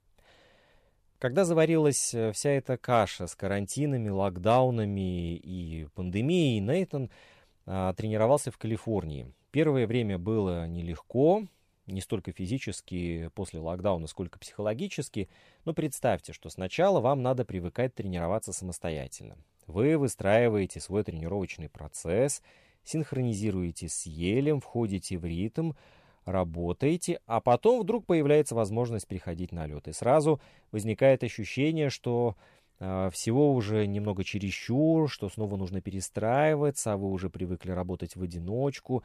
Когда заварилась вся эта каша с карантинами, локдаунами и пандемией, Нейтон а, тренировался в Калифорнии. Первое время было нелегко, не столько физически после локдауна, сколько психологически. Но представьте, что сначала вам надо привыкать тренироваться самостоятельно. Вы выстраиваете свой тренировочный процесс, синхронизируете с елем, входите в ритм, работаете, а потом вдруг появляется возможность приходить на лед. И сразу возникает ощущение, что всего уже немного чересчур, что снова нужно перестраиваться, а вы уже привыкли работать в одиночку.